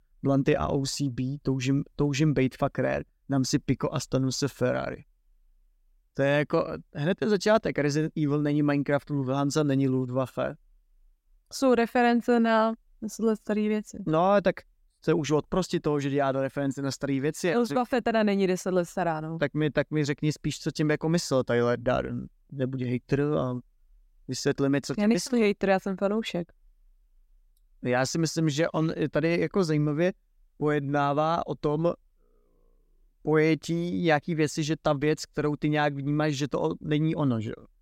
blanty a OCB, toužím, toužím bejt fakt rare, dám si piko a stanu se Ferrari. To je jako hned ten začátek. Resident Evil není Minecraft, Lufthansa není Luftwaffe, jsou reference na staré věci. No, tak se už odprosti toho, že dělá do reference na staré věci. Že... Už teda není deset let stará, no? Tak mi, tak mi řekni spíš, co tím jako myslel, Tyler Darden, nebude hejtr a vysvětli mi, co tím myslel. Já tí nejsem myslí. hejtr, já jsem fanoušek. Já si myslím, že on tady jako zajímavě pojednává o tom pojetí jaký věci, že ta věc, kterou ty nějak vnímáš, že to není ono, že,